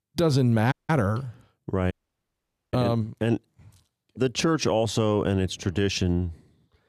doesn't matter right um, and, and the church also and its tradition